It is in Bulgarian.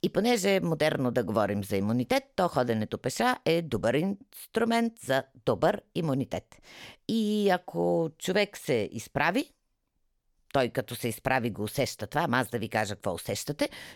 И понеже е модерно да говорим за имунитет, то ходенето пеша е добър инструмент за добър имунитет. И ако човек се изправи, той като се изправи го усеща това, ама аз да ви кажа какво усещате,